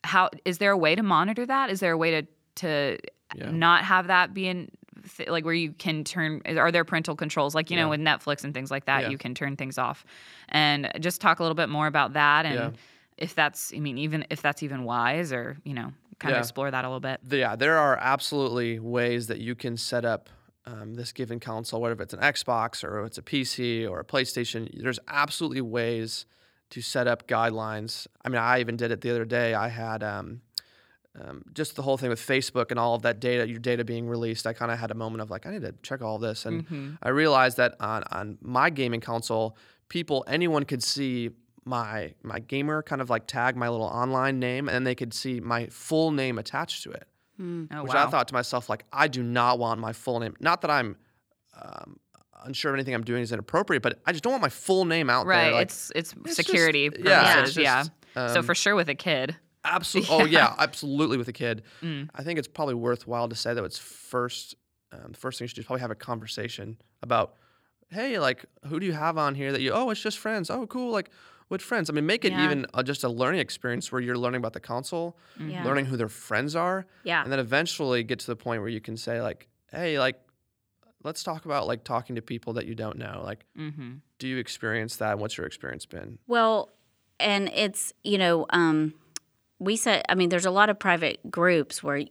how is there a way to monitor that? Is there a way to, to yeah. not have that be in? Th- like, where you can turn, are there parental controls? Like, you yeah. know, with Netflix and things like that, yeah. you can turn things off. And just talk a little bit more about that and yeah. if that's, I mean, even if that's even wise or, you know, kind yeah. of explore that a little bit. The, yeah, there are absolutely ways that you can set up um, this given console, whether it's an Xbox or it's a PC or a PlayStation. There's absolutely ways to set up guidelines. I mean, I even did it the other day. I had, um, um, just the whole thing with Facebook and all of that data, your data being released, I kind of had a moment of like, I need to check all of this. And mm-hmm. I realized that on, on my gaming console, people, anyone could see my my gamer kind of like tag my little online name and they could see my full name attached to it. Mm. Oh, Which wow. I thought to myself, like, I do not want my full name. Not that I'm um, unsure of anything I'm doing is inappropriate, but I just don't want my full name out right. there. Right. Like, it's, it's, it's security. Just, yeah. yeah. It's just, yeah. Um, so for sure with a kid. Absolutely. Yeah. Oh, yeah. Absolutely. With a kid. Mm. I think it's probably worthwhile to say that it's first. Um, the first thing you should do is probably have a conversation about, hey, like, who do you have on here that you, oh, it's just friends. Oh, cool. Like, with friends? I mean, make it yeah. even a, just a learning experience where you're learning about the console, yeah. learning who their friends are. Yeah. And then eventually get to the point where you can say, like, hey, like, let's talk about like talking to people that you don't know. Like, mm-hmm. do you experience that? And what's your experience been? Well, and it's, you know, um, we said, I mean, there's a lot of private groups where